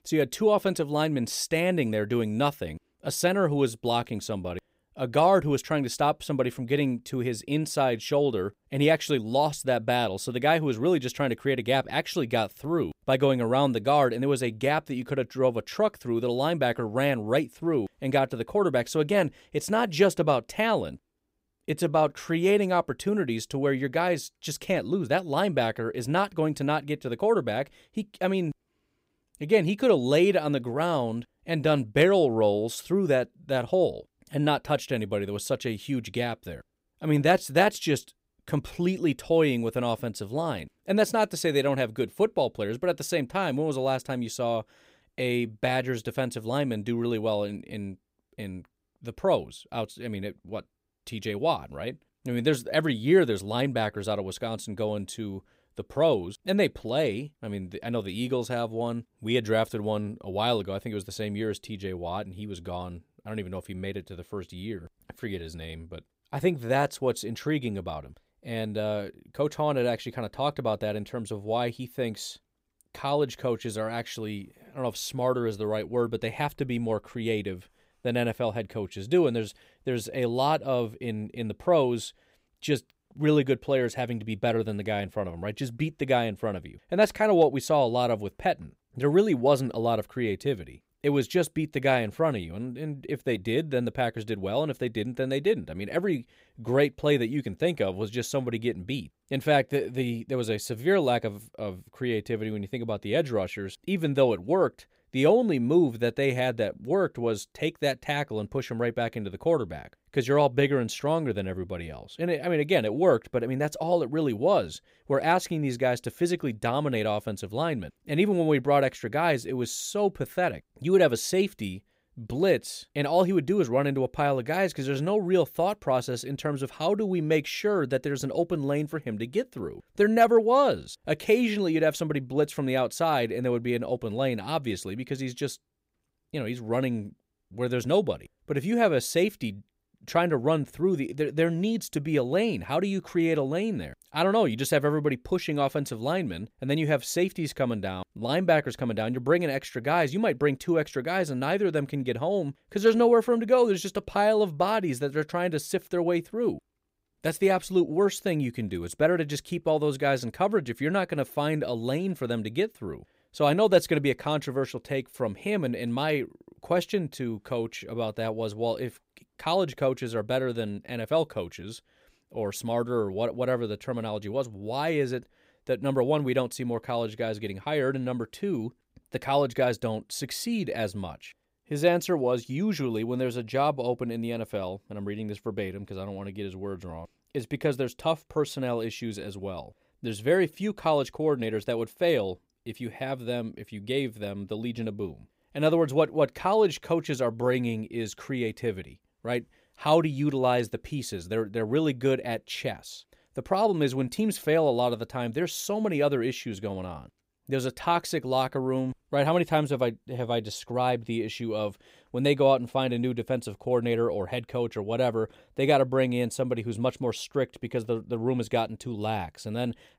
So you had two offensive linemen standing there doing nothing, a center who was blocking somebody. A guard who was trying to stop somebody from getting to his inside shoulder, and he actually lost that battle. So, the guy who was really just trying to create a gap actually got through by going around the guard, and there was a gap that you could have drove a truck through that a linebacker ran right through and got to the quarterback. So, again, it's not just about talent, it's about creating opportunities to where your guys just can't lose. That linebacker is not going to not get to the quarterback. He, I mean, again, he could have laid on the ground and done barrel rolls through that, that hole and not touched anybody there was such a huge gap there i mean that's that's just completely toying with an offensive line and that's not to say they don't have good football players but at the same time when was the last time you saw a badgers defensive lineman do really well in in, in the pros out, i mean it, what tj watt right i mean there's every year there's linebackers out of wisconsin going to the pros and they play i mean the, i know the eagles have one we had drafted one a while ago i think it was the same year as tj watt and he was gone I don't even know if he made it to the first year. I forget his name, but I think that's what's intriguing about him. And uh, Coach Hawn had actually kind of talked about that in terms of why he thinks college coaches are actually, I don't know if smarter is the right word, but they have to be more creative than NFL head coaches do. And there's there's a lot of, in, in the pros, just really good players having to be better than the guy in front of them, right? Just beat the guy in front of you. And that's kind of what we saw a lot of with Petton. There really wasn't a lot of creativity. It was just beat the guy in front of you. And, and if they did, then the Packers did well. And if they didn't, then they didn't. I mean, every great play that you can think of was just somebody getting beat. In fact, the, the there was a severe lack of, of creativity when you think about the edge rushers, even though it worked. The only move that they had that worked was take that tackle and push him right back into the quarterback because you're all bigger and stronger than everybody else. And it, I mean, again, it worked, but I mean, that's all it really was. We're asking these guys to physically dominate offensive linemen. And even when we brought extra guys, it was so pathetic. You would have a safety. Blitz and all he would do is run into a pile of guys because there's no real thought process in terms of how do we make sure that there's an open lane for him to get through. There never was. Occasionally, you'd have somebody blitz from the outside and there would be an open lane, obviously, because he's just, you know, he's running where there's nobody. But if you have a safety trying to run through the there there needs to be a lane. How do you create a lane there? I don't know. You just have everybody pushing offensive linemen and then you have safeties coming down, linebackers coming down. You're bringing extra guys. You might bring two extra guys and neither of them can get home cuz there's nowhere for them to go. There's just a pile of bodies that they're trying to sift their way through. That's the absolute worst thing you can do. It's better to just keep all those guys in coverage if you're not going to find a lane for them to get through. So I know that's going to be a controversial take from him and in my Question to coach about that was well if college coaches are better than NFL coaches or smarter or what whatever the terminology was why is it that number 1 we don't see more college guys getting hired and number 2 the college guys don't succeed as much his answer was usually when there's a job open in the NFL and I'm reading this verbatim because I don't want to get his words wrong is because there's tough personnel issues as well there's very few college coordinators that would fail if you have them if you gave them the legion of boom in other words, what, what college coaches are bringing is creativity, right? How to utilize the pieces. They're, they're really good at chess. The problem is when teams fail a lot of the time, there's so many other issues going on. There's a toxic locker room, right? How many times have I have I described the issue of when they go out and find a new defensive coordinator or head coach or whatever? They got to bring in somebody who's much more strict because the, the room has gotten too lax. And then